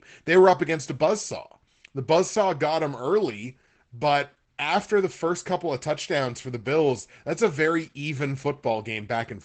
They were up against a buzzsaw. The buzzsaw got them early, but after the first couple of touchdowns for the Bills, that's a very even football game back and